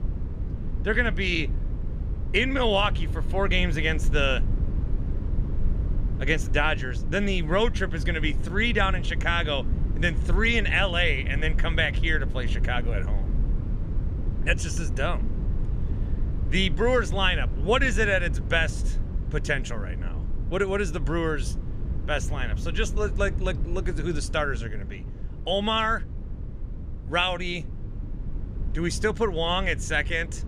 They're gonna be in Milwaukee for four games against the against the Dodgers. Then the road trip is gonna be three down in Chicago and then three in LA, and then come back here to play Chicago at home. That's just as dumb. The Brewers lineup. What is it at its best potential right now? What, what is the Brewers' Best lineup. So just look like look, look, look at who the starters are gonna be. Omar, Rowdy. Do we still put Wong at second?